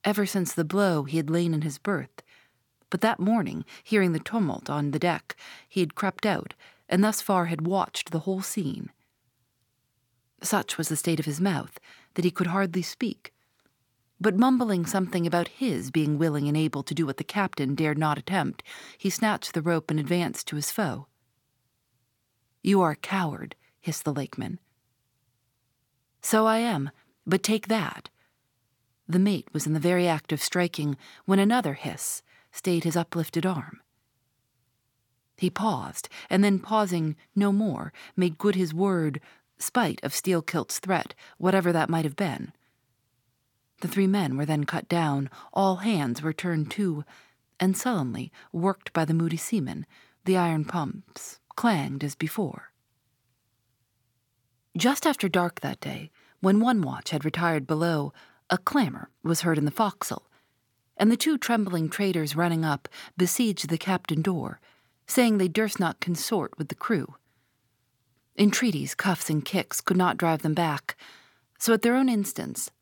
ever since the blow he had lain in his berth but that morning hearing the tumult on the deck he had crept out and thus far had watched the whole scene. such was the state of his mouth that he could hardly speak but mumbling something about his being willing and able to do what the captain dared not attempt he snatched the rope and advanced to his foe you are a coward hissed the lakeman so i am but take that the mate was in the very act of striking when another hiss stayed his uplifted arm he paused and then pausing no more made good his word spite of steel kilt's threat whatever that might have been. the three men were then cut down all hands were turned to and sullenly worked by the moody seamen the iron pumps clanged as before just after dark that day. When one watch had retired below, a clamour was heard in the forecastle, and the two trembling traders running up besieged the captain door, saying they durst not consort with the crew. entreaties, cuffs, and kicks could not drive them back, so at their own instance,